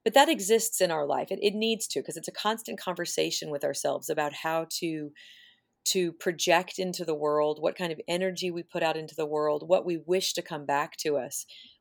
but that exists in our life it, it needs to because it's a constant conversation with ourselves about how to to project into the world what kind of energy we put out into the world what we wish to come back to us